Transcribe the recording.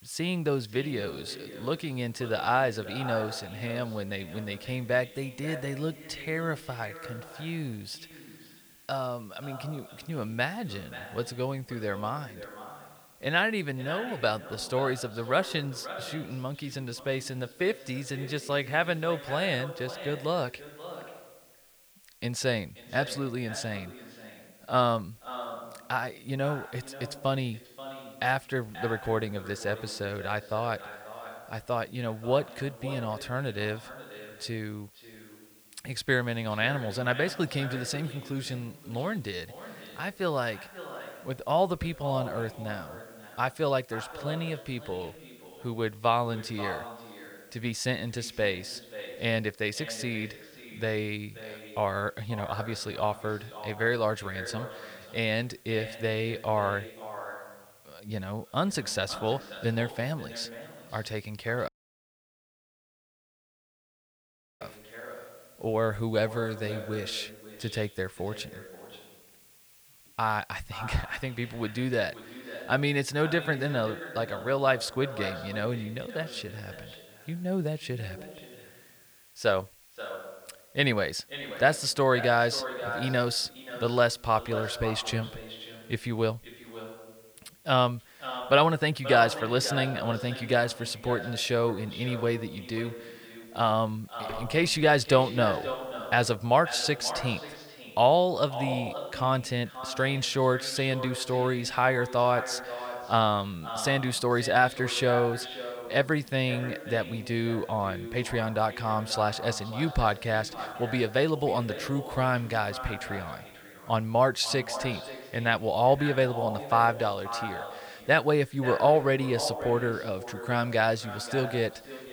seeing those videos looking into the eyes of enos and ham when they when they came back they did they looked terrified confused um i mean can you can you imagine what's going through their mind and i didn't even know about the stories of the russians shooting monkeys into space in the 50s and just like having no plan just good luck insane absolutely insane um i you know it's it's funny after the recording of this episode, I thought I thought, you know what could be an alternative to experimenting on animals and I basically came to the same conclusion Lauren did. I feel like with all the people on earth now, I feel like there's plenty of people who would volunteer to be sent into space, and if they succeed, they are you know obviously offered a very large ransom, and if they are you know, unsuccessful, then their families are taken care of, or whoever they wish to take their fortune. I I think I think people would do that. I mean it's no different than a like a real life squid game, you know, and you know that shit happened. You know that shit happened. So anyways, that's the story, guys, of Enos, the less popular space chimp, if you will. Um but I want to thank you guys for listening. I want to thank you guys for supporting the show in any way that you do. Um, in case you guys don't know, as of March 16th, all of the content, Strange Shorts, Sandu Stories, Higher Thoughts, um, Sandu Stories after shows, everything that we do on slash SNU podcast will be available on the True Crime Guys Patreon on March 16th. And that will all be available on the five dollar tier. That way, if you were already a supporter of True Crime Guys, you will still get